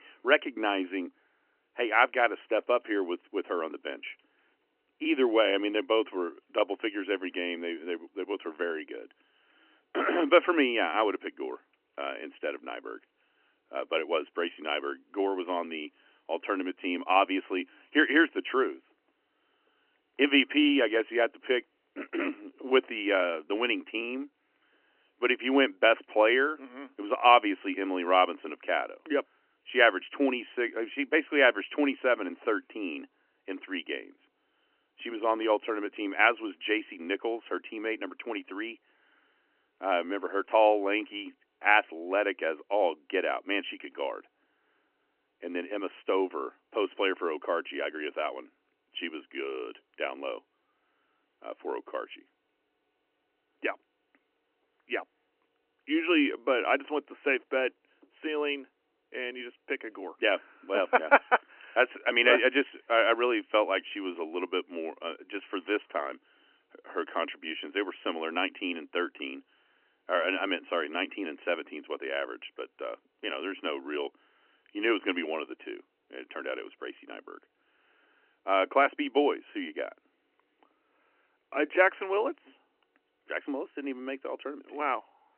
recognizing. Hey, I've got to step up here with with her on the bench. Either way, I mean they both were double figures every game. They they, they both were very good. but for me, yeah, I would have picked Gore uh, instead of Nyberg. Uh, but it was Bracy Nyberg. Gore was on the all-tournament team. Obviously, here, here's the truth. MVP, I guess you had to pick with the uh, the winning team. But if you went best player, mm-hmm. it was obviously Emily Robinson of Cato. Yep. She averaged 26 – she basically averaged 27 and 13 in three games. She was on the all-tournament team, as was J.C. Nichols, her teammate, number 23. I remember her tall, lanky, athletic as all get-out. Man, she could guard. And then Emma Stover, post-player for Okarchi. I agree with that one. She was good down low uh, for Okarchi. Yeah. Yeah. Usually – but I just want the safe bet ceiling – and you just pick a gore. Yeah. Well, yeah. That's, I mean, I, I just, I really felt like she was a little bit more, uh, just for this time, her contributions, they were similar 19 and 13. Or, I meant, sorry, 19 and 17 is what they averaged, but, uh, you know, there's no real, you knew it was going to be one of the two. And it turned out it was Bracey Nyberg. Uh, Class B boys, who you got? Uh, Jackson Willits. Jackson Willits didn't even make the alternate. Wow.